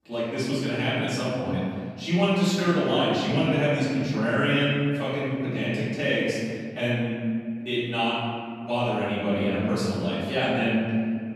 like this was gonna happen at some point she wanted to skirt a line she wanted to have these contrarian fucking pedantic takes and it not bother anybody yeah. in her personal life yeah. and then